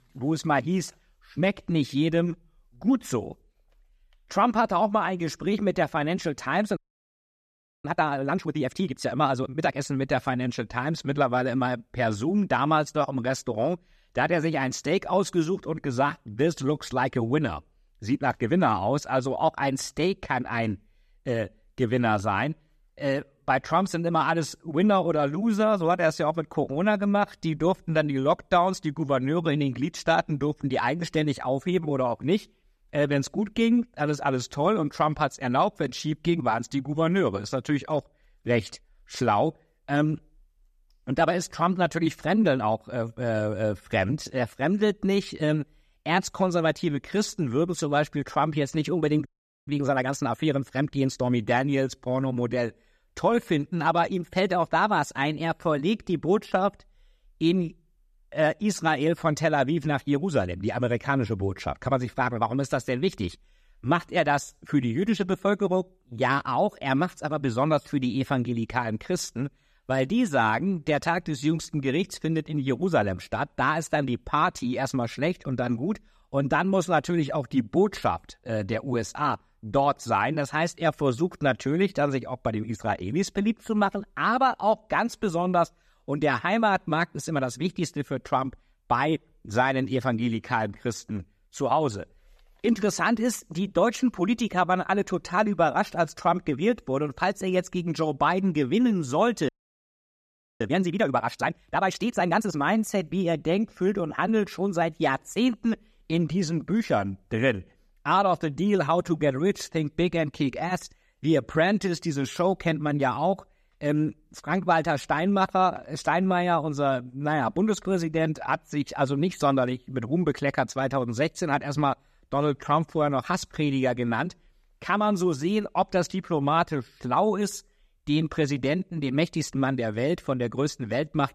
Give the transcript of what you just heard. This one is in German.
wo es mal hieß, schmeckt nicht jedem gut so. Trump hatte auch mal ein Gespräch mit der Financial Times und hat da Lunch with the FT, gibt's ja immer, also Mittagessen mit der Financial Times, mittlerweile immer per Zoom, damals noch im Restaurant. Da hat er sich ein Steak ausgesucht und gesagt, this looks like a winner, sieht nach Gewinner aus. Also auch ein Steak kann ein äh, Gewinner sein. Äh, bei Trump sind immer alles Winner oder Loser. So hat er es ja auch mit Corona gemacht. Die durften dann die Lockdowns, die Gouverneure in den Gliedstaaten durften die eigenständig aufheben oder auch nicht. Wenn es gut ging, alles alles toll und Trump hat es erlaubt. Wenn es schief ging, waren es die Gouverneure. Ist natürlich auch recht schlau. Ähm, und dabei ist Trump natürlich Fremdeln auch äh, äh, äh, fremd. Er fremdelt nicht. Ähm, Ernstkonservative Christen würden zum Beispiel Trump jetzt nicht unbedingt wegen seiner ganzen Affären fremd Stormy Daniels, Porno-Modell toll finden, aber ihm fällt auch da was ein. Er verlegt die Botschaft in. Israel von Tel Aviv nach Jerusalem, die amerikanische Botschaft. Kann man sich fragen, warum ist das denn wichtig? Macht er das für die jüdische Bevölkerung? Ja auch. Er macht es aber besonders für die evangelikalen Christen, weil die sagen, der Tag des jüngsten Gerichts findet in Jerusalem statt. Da ist dann die Party erstmal schlecht und dann gut. Und dann muss natürlich auch die Botschaft der USA dort sein. Das heißt, er versucht natürlich dann sich auch bei den Israelis beliebt zu machen, aber auch ganz besonders. Und der Heimatmarkt ist immer das Wichtigste für Trump bei seinen evangelikalen Christen zu Hause. Interessant ist, die deutschen Politiker waren alle total überrascht, als Trump gewählt wurde. Und falls er jetzt gegen Joe Biden gewinnen sollte, werden sie wieder überrascht sein. Dabei steht sein ganzes Mindset, wie er denkt, fühlt und handelt, schon seit Jahrzehnten in diesen Büchern drin. Art of the Deal, How to Get Rich, Think Big and Kick Ass, The Apprentice, diese Show kennt man ja auch. Frank-Walter Steinmacher, Steinmeier, unser, naja, Bundespräsident, hat sich also nicht sonderlich mit Ruhm bekleckert 2016, hat erstmal Donald Trump vorher noch Hassprediger genannt. Kann man so sehen, ob das diplomatisch schlau ist, den Präsidenten, den mächtigsten Mann der Welt, von der größten